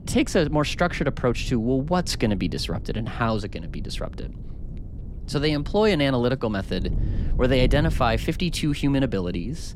takes a more structured approach to, well, what's going to be disrupted and how's it going to be disrupted? So they employ an analytical method where they identify 52 human abilities